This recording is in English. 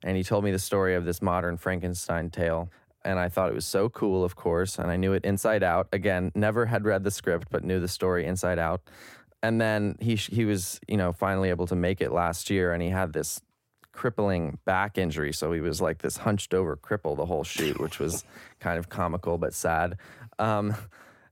and he told me the story of this modern Frankenstein tale. And I thought it was so cool, of course, and I knew it inside out. Again, never had read the script, but knew the story inside out. And then he he was, you know, finally able to make it last year, and he had this. Crippling back injury, so he was like this hunched over cripple the whole shoot, which was kind of comical but sad. Um,